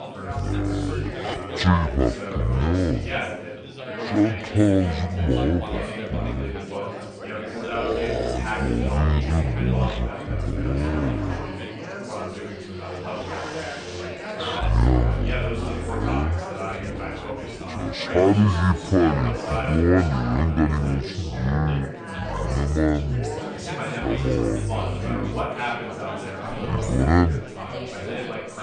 네, 네. 갑자기 바꾸면, 산타 할아버지도 마음을 바꿔요. 아, 그 어린이들 모르셨구나. 중요한 건데. 네 자, 4 6 2 8링 그동안 여행 다니면서 늘 눈에만 담아왔는데, 이번엔